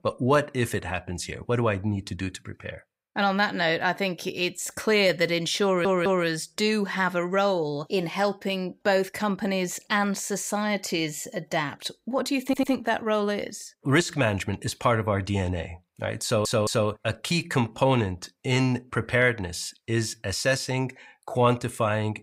but what if it happens here? What do I need to do to prepare? And on that note, I think it's clear that insurers do have a role in helping both companies and societies adapt. What do you think that role is? Risk management is part of our DNA. Right, so a key component in preparedness is assessing quantifying